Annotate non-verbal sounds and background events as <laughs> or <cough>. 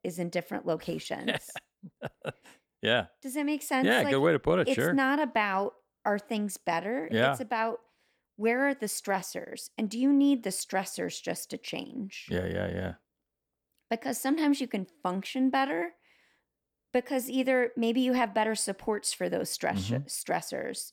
is in different locations. <laughs> yeah. Does that make sense? Yeah, like, good way to put it. It's sure. It's not about are things better. Yeah. It's about where are the stressors? And do you need the stressors just to change? Yeah, yeah, yeah. Because sometimes you can function better because either maybe you have better supports for those stress mm-hmm. stressors